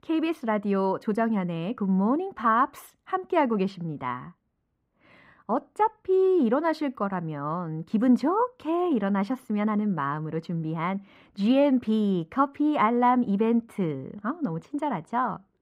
KBS 라디오 조정현의 굿모닝 팝스 함께하고 계십니다. 어차피 일어나실 거라면 기분 좋게 일어나셨으면 하는 마음으로 준비한 g n p 커피 알람 이벤트. 어? 너무 친절하죠?